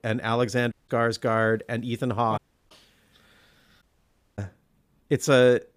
and Alexander Skarsgård and Ethan Hawke—wow! Uh, it's a